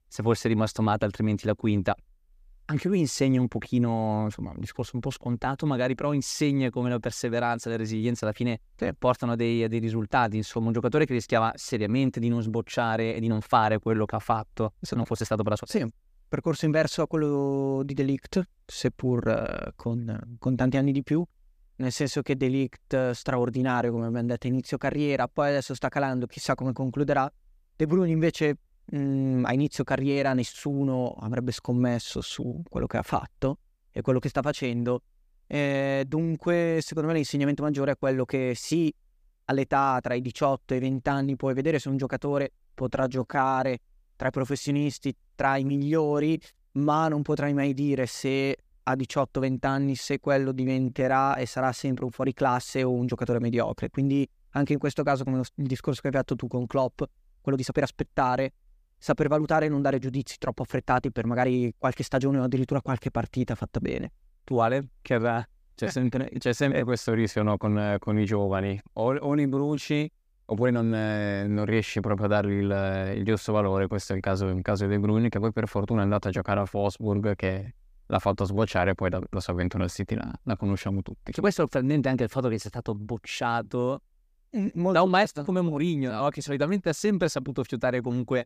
se fosse rimasto matto, altrimenti la quinta. Anche lui insegna un po' insomma un discorso un po' scontato, magari, però insegna come la perseveranza e la resilienza alla fine cioè, portano a dei, a dei risultati. Insomma, un giocatore che rischiava seriamente di non sbocciare e di non fare quello che ha fatto sì, se non fosse stato per la sua. Percorso inverso a quello di Delict, seppur eh, con, con tanti anni di più: nel senso che Delict è straordinario, come abbiamo detto, inizio carriera, poi adesso sta calando, chissà come concluderà. De Bruyne, invece, mh, a inizio carriera nessuno avrebbe scommesso su quello che ha fatto e quello che sta facendo. E dunque, secondo me, l'insegnamento maggiore è quello che sì, all'età tra i 18 e i 20 anni puoi vedere se un giocatore potrà giocare. Tra i professionisti, tra i migliori, ma non potrai mai dire se a 18-20 anni, se quello diventerà e sarà sempre un fuori classe o un giocatore mediocre. Quindi anche in questo caso, come lo, il discorso che hai fatto tu con Klopp, quello di saper aspettare, saper valutare e non dare giudizi troppo affrettati per magari qualche stagione o addirittura qualche partita fatta bene. Tu Ale, che c'è, c'è sempre questo rischio no, con, con i giovani, o ne bruci. Oppure non, eh, non riesce proprio a dargli il giusto valore Questo è il caso, caso di Gruni, Che poi per fortuna è andato a giocare a Fosburg, Che l'ha fatto sbocciare Poi lo sa so, Ventura City La, la conosciamo tutti che Questo è sorprendente anche il fatto che sia stato bocciato Molto. Da un maestro come Mourinho Che solitamente ha sempre saputo fiutare comunque